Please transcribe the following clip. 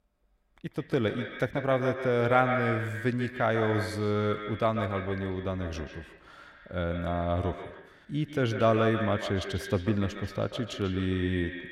I to tyle i tak naprawdę te rany wynikają z udanych albo nieudanych rzutów na ruchy. I też dalej macie jeszcze stabilność postaci, czyli